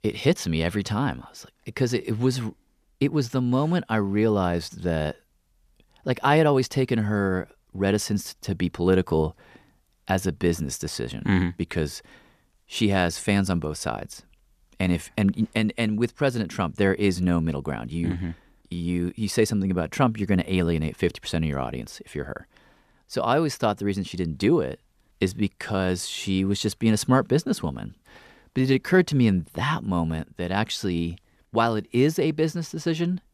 it hits me every time. I was like, because it, it was, it was the moment I realized that, like, I had always taken her reticence to be political. As a business decision, mm-hmm. because she has fans on both sides. And, if, and, and, and with President Trump, there is no middle ground. You, mm-hmm. you, you say something about Trump, you're going to alienate 50% of your audience if you're her. So I always thought the reason she didn't do it is because she was just being a smart businesswoman. But it occurred to me in that moment that actually, while it is a business decision,